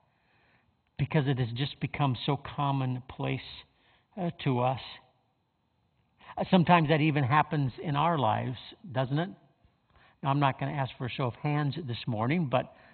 Because it has just become so commonplace uh, to us. Uh, Sometimes that even happens in our lives, doesn't it? Now, I'm not going to ask for a show of hands this morning, but